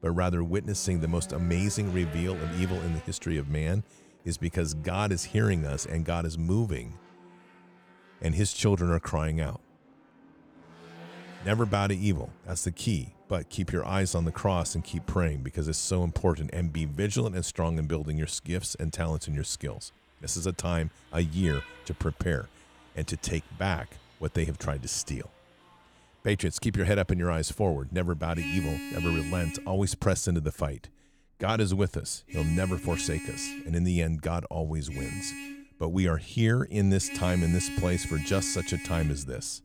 rather witnessing the most amazing reveal of evil in the history of man, is because God is hearing us and God is moving and his children are crying out. Never bow to evil. That's the key. But keep your eyes on the cross and keep praying because it's so important. And be vigilant and strong in building your gifts and talents and your skills. This is a time, a year, to prepare and to take back what they have tried to steal. Patriots, keep your head up and your eyes forward. Never bow to evil. Never relent. Always press into the fight. God is with us. He'll never forsake us. And in the end, God always wins. But we are here in this time, in this place, for just such a time as this.